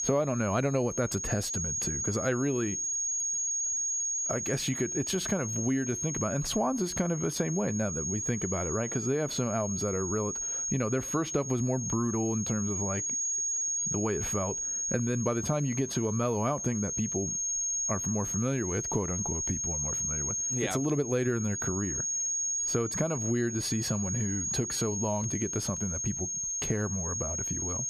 So I don't know. I don't know what that's a testament to because I really. I guess you could, it's just kind of weird to think about. And Swans is kind of the same way now that we think about it, right? Because they have some albums that are real, you know, their first stuff was more brutal in terms of like the way it felt. And then by the time you get to a mellow out thing that people are more familiar with, quote unquote, people are more familiar with, yeah. it's a little bit later in their career. So, it's kind of weird to see someone who took so long to get to something that people care more about, if you will.